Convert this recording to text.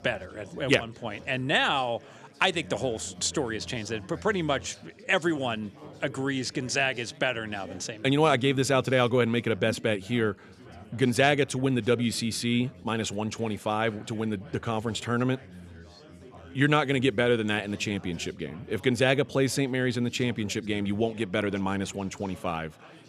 better at, at yeah. one point and now I think the whole story has changed that pretty much everyone agrees Gonzaga is better now than St Mary's and you know what I gave this out today I'll go ahead and make it a best bet here Gonzaga to win the WCC minus one twenty five to win the the conference tournament. You're not going to get better than that in the championship game. If Gonzaga plays St. Mary's in the championship game, you won't get better than minus 125.